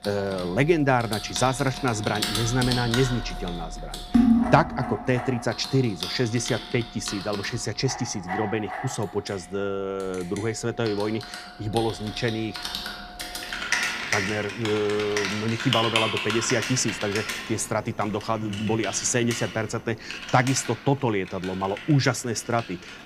legendárna či zázračná zbraň neznamená nezničiteľná zbraň. Tak ako T-34 zo 65 tisíc, alebo 66 tisíc vyrobených kusov počas druhej svetovej vojny, ich bolo zničených takmer, no nechybalo veľa do 50 tisíc, takže tie straty tam boli asi 70%. Takisto toto lietadlo malo úžasné straty.